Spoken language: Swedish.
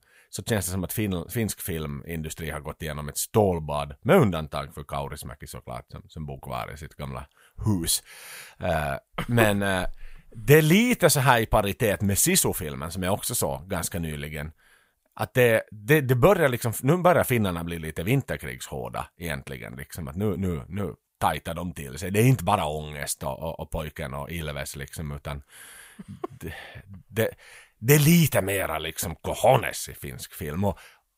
så känns det som att fin- finsk filmindustri har gått igenom ett stålbad. Med undantag för Kaurismäki såklart, som, som bor sitt gamla hus. Uh, men uh, det är lite såhär i paritet med Sisu-filmen, som jag också såg ganska nyligen. Att det, det, det börjar liksom, nu börjar finnarna bli lite vinterkrigshårda egentligen, liksom. Att nu, nu, nu tajtar de till sig. Det är inte bara ångest och, och, och pojken och Ilves liksom, utan det, det, det är lite mera liksom kohones i finsk film. Och,